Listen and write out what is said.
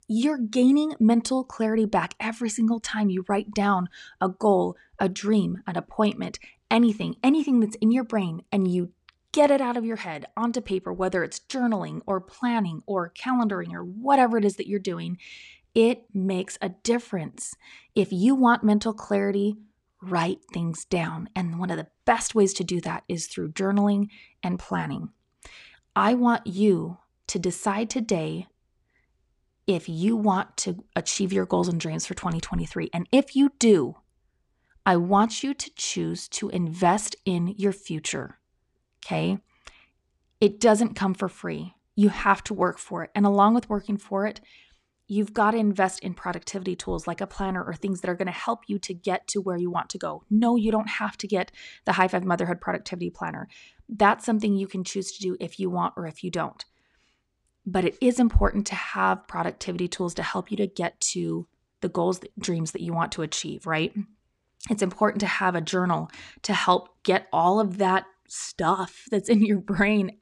You're gaining mental clarity back every single time you write down a goal, a dream, an appointment, anything, anything that's in your brain, and you get it out of your head onto paper, whether it's journaling or planning or calendaring or whatever it is that you're doing. It makes a difference. If you want mental clarity, write things down. And one of the best ways to do that is through journaling and planning. I want you to decide today. If you want to achieve your goals and dreams for 2023, and if you do, I want you to choose to invest in your future. Okay. It doesn't come for free. You have to work for it. And along with working for it, you've got to invest in productivity tools like a planner or things that are going to help you to get to where you want to go. No, you don't have to get the High Five Motherhood Productivity Planner. That's something you can choose to do if you want or if you don't. But it is important to have productivity tools to help you to get to the goals, that, dreams that you want to achieve, right? It's important to have a journal to help get all of that stuff that's in your brain